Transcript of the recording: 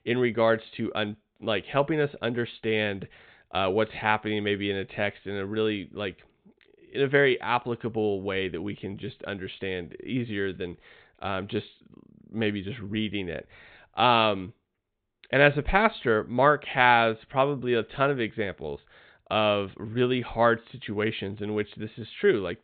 in regards to un- like helping us understand uh, what's happening maybe in a text in a really like in a very applicable way that we can just understand easier than um, just maybe just reading it. Um, and as a pastor mark has probably a ton of examples of really hard situations in which this is true like